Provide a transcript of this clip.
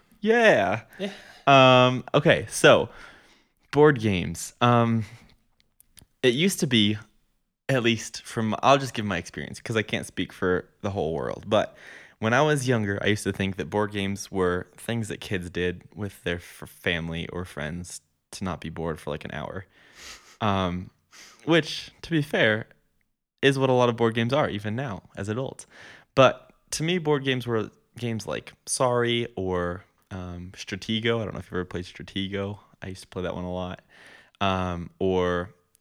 Yeah. Yeah. Um, okay. So board games. Um, it used to be, at least from, I'll just give my experience because I can't speak for the whole world, but when i was younger, i used to think that board games were things that kids did with their family or friends to not be bored for like an hour. Um, which, to be fair, is what a lot of board games are even now as adults. but to me, board games were games like sorry or um, stratego. i don't know if you've ever played stratego. i used to play that one a lot. Um, or